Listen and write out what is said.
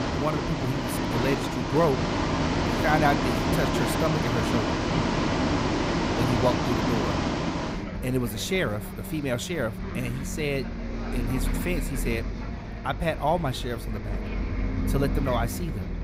one of the people he was alleged to grope. They found out that he touched her stomach and her shoulder when he walked through the door. And it was a sheriff, a female sheriff. And he said, in his defense, he said, I pat all my sheriffs on the back to let them know I see them.